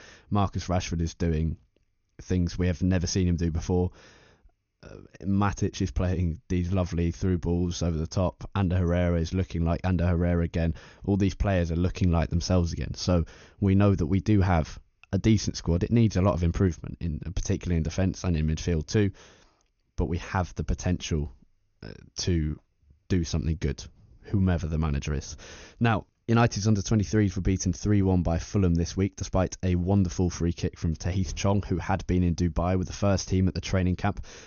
Marcus Rashford is doing Things we have never seen him do before. Uh, Matic is playing these lovely through balls over the top. Ander Herrera is looking like Under Herrera again. All these players are looking like themselves again. So we know that we do have a decent squad. It needs a lot of improvement, in particularly in defence and in midfield too. But we have the potential to do something good, whomever the manager is. Now, Uniteds under 23s were beaten 3-1 by Fulham this week despite a wonderful free kick from Tahith Chong who had been in Dubai with the first team at the training camp